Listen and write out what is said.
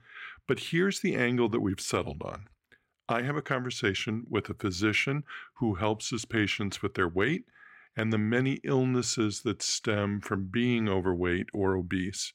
But here's the angle that we've settled on. I have a conversation with a physician who helps his patients with their weight and the many illnesses that stem from being overweight or obese.